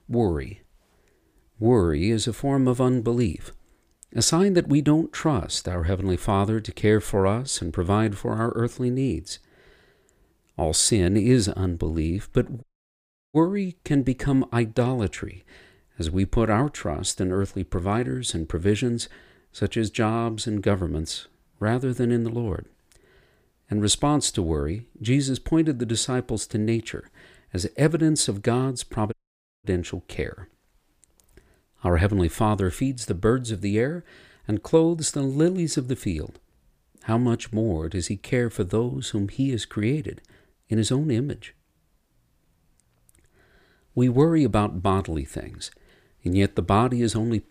worry. Worry is a form of unbelief, a sign that we don't trust our Heavenly Father to care for us and provide for our earthly needs. All sin is unbelief, but worry can become idolatry as we put our trust in earthly providers and provisions, such as jobs and governments, rather than in the Lord. In response to worry, Jesus pointed the disciples to nature as evidence of God's providential care. Our Heavenly Father feeds the birds of the air and clothes the lilies of the field. How much more does He care for those whom He has created in His own image? We worry about bodily things, and yet the body is only